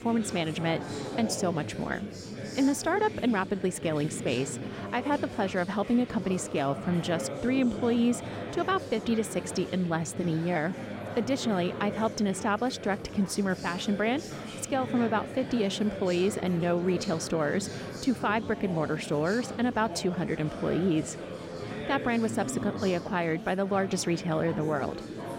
management, and so much more. In the startup and rapidly scaling space, I've had the pleasure of helping a company scale from just three employees to about 50 to 60 in less than a year. Additionally, I've helped an established direct to consumer fashion brand scale from about 50 ish employees and no retail stores to five brick and mortar stores and about 200 employees. That brand was subsequently acquired by the largest retailer in the world.